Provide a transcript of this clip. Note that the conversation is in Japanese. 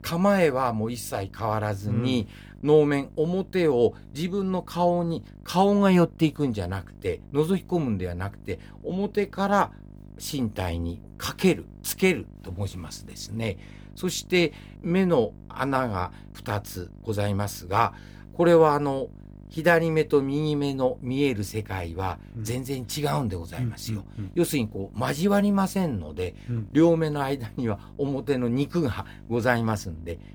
構えはもう一切変わらずに、うん、能面表を自分の顔に顔が寄っていくんじゃなくて覗き込むんではなくて表から身体にかけるつけると申しますですね。そして目の穴が2つございますがこれはあの左目目と右目の見える世界は全然違うんでございますよ、うんうんうんうん、要するにこう交わりませんので、うん、両目の間には表の肉がございますんで